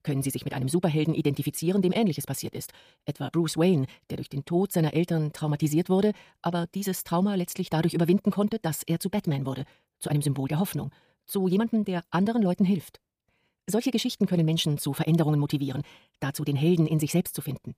können Sie sich mit einem Superhelden identifizieren, dem ähnliches passiert ist, etwa Bruce Wayne, der durch den Tod seiner Eltern traumatisiert wurde, aber dieses Trauma letztlich dadurch überwinden konnte, dass er zu Batman wurde, zu einem Symbol der Hoffnung, zu jemandem, der anderen Leuten hilft. Solche Geschichten können Menschen zu Veränderungen motivieren, dazu den Helden in sich selbst zu finden.